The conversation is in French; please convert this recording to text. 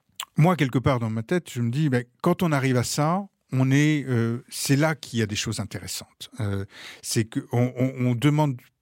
Moi quelque part dans ma tête je me dis ben, quand on arrive à ça on est euh, c'est là qu'il y a des choses intéressantes euh, c'est que on ne demande